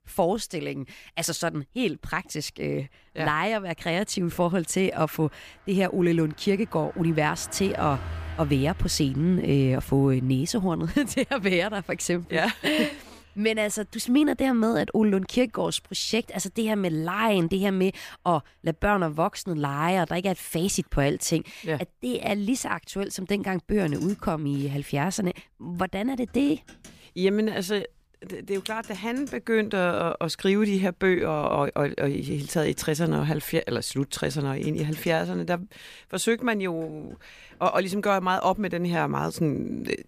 forestillingen. Altså sådan helt praktisk ja. leg at være kreativ i forhold til at få det her Ole Lund Kirkegaard univers til at, at være på scenen og få næsehornet til at være der, for eksempel. Ja. Men altså, du mener det her med, at Ole Lund projekt, altså det her med lejen, det her med at lade børn og voksne lege, og der ikke er et facit på alting, ja. at det er lige så aktuelt som dengang bøgerne udkom i 70'erne. Hvordan er det det? Jamen altså... Det er jo klart, at da han begyndte at skrive de her bøger, og, og, og i hele taget i 60'erne og 70'erne, eller slut 60'erne og ind i 70'erne, der forsøgte man jo at, at ligesom gøre meget op med den her, meget sådan,